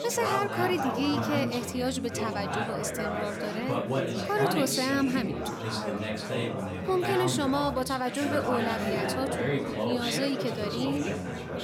مثل هر کار دیگه ای که احتیاج به توجه و استمرار داره کار توسعه هم همینطوره. ممکنه شما با توجه به اولویت هاتون و نیازایی که دارین